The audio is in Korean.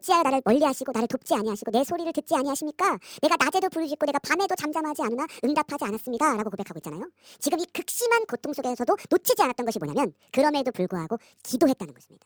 나를 멀리하시고, 나를 돕지 아니하시고, 내 소리를 듣지 아니하십니까? 내가 낮에도 부르짖고, 내가 밤에도 잠잠하지 않으나 응답하지 않았습니다."라고 고백하고 있잖아요. 지금 이 극심한 고통 속에서도 놓치지 않았던 것이 뭐냐면, 그럼에도 불구하고 기도했다는